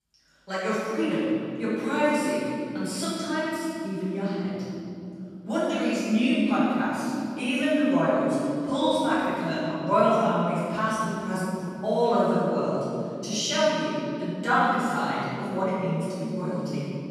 like your freedom, your privacy, and sometimes even your head. Wondery's new podcast, Even the Royals, pulls back the curtain on royal families, past and present, from all over the world to show you the darker side of what it means to be royalty.